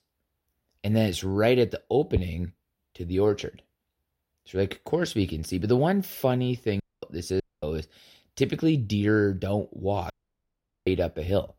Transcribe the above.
and then it's right at the opening to the orchard so like of course we can see but the one funny thing about this is though is typically deer don't walk straight up a hill